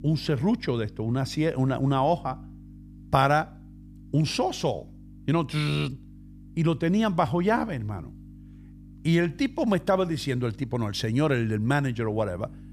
un serrucho de esto, una, una, una hoja para un soso. You know, y lo tenían bajo llave, hermano. Y el tipo me estaba diciendo, el tipo no, el señor, el, el manager o whatever,